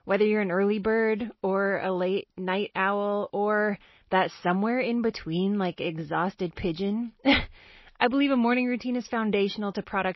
whether you're an early bird or a late night owl or that somewhere in between, like exhausted pigeon. I believe a morning routine is foundational to